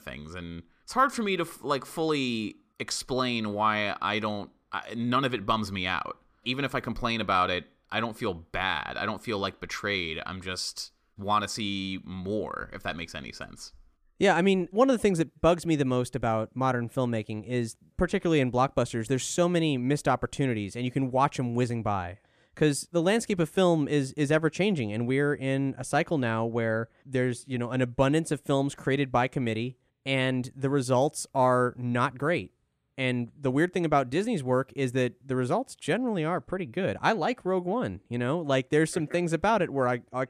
things. And it's hard for me to f- like fully explain why I don't none of it bums me out even if i complain about it i don't feel bad i don't feel like betrayed i'm just want to see more if that makes any sense yeah i mean one of the things that bugs me the most about modern filmmaking is particularly in blockbusters there's so many missed opportunities and you can watch them whizzing by cuz the landscape of film is is ever changing and we're in a cycle now where there's you know an abundance of films created by committee and the results are not great and the weird thing about disney's work is that the results generally are pretty good i like rogue one you know like there's some things about it where i, I